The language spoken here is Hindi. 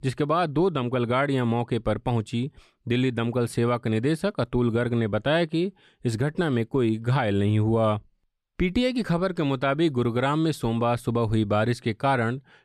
जिसके बाद दो दमकल गाड़ियां मौके पर पहुंची दिल्ली दमकल सेवा के निदेशक अतुल गर्ग ने बताया कि इस घटना में कोई घायल नहीं हुआ पीटीआई की खबर के मुताबिक गुरुग्राम में सोमवार सुबह हुई बारिश के कारण